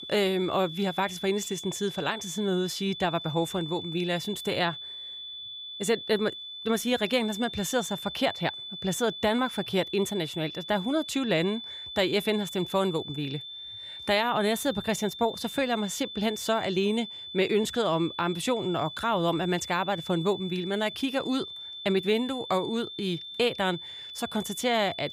og vi har faktisk fra Enhedslisten tid for lang tid siden at sige, at der var behov for en våbenhvile. Jeg synes, det er. Altså, du må sige, at regeringen har placeret sig forkert her, og placeret Danmark forkert internationalt. Der er 120 lande, der i FN har stemt for en våbenhvile. Der er, og når jeg sidder på Christiansborg, så føler jeg mig simpelthen så alene med ønsket om ambitionen og kravet om, at man skal arbejde for en våbenhvile. Men når jeg kigger ud af mit vindue og ud i æderen, så konstaterer jeg, at